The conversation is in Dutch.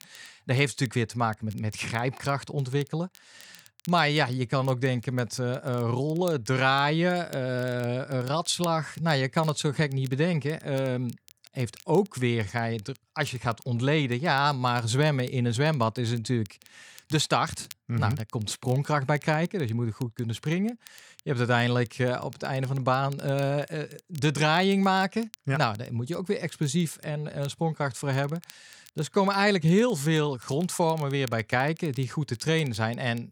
Dat heeft natuurlijk weer te maken met, met grijpkracht ontwikkelen. Maar ja, je kan ook denken met uh, uh, rollen, draaien, uh, radslag. Nou, je kan het zo gek niet bedenken. Uh, heeft ook weer als je gaat ontleden, ja, maar zwemmen in een zwembad is natuurlijk de start. Mm-hmm. Nou, daar komt sprongkracht bij kijken. Dus je moet goed kunnen springen. Je hebt uiteindelijk uh, op het einde van de baan uh, uh, de draaiing maken. Ja. Nou, daar moet je ook weer explosief en uh, sprongkracht voor hebben. Dus er komen eigenlijk heel veel grondvormen weer bij kijken, die goed te trainen zijn. En